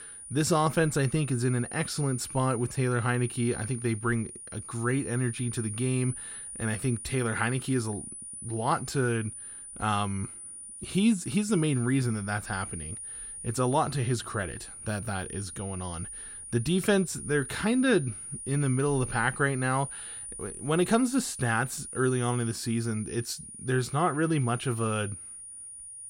This offense, I think, is in an excellent spot with Taylor Heineke. I think they bring a great energy to the game, and I think Taylor Heineke is a lot to. Um, he's he's the main reason that that's happening. It's a lot to his credit that that is going on. The defense, they're kind of in the middle of the pack right now. When it comes to stats early on in the season, it's there's not really much of a